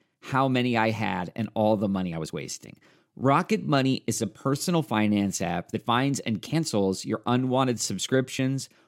how many I had and all the money I was wasting. Rocket Money is a personal finance app that finds and cancels your unwanted subscriptions,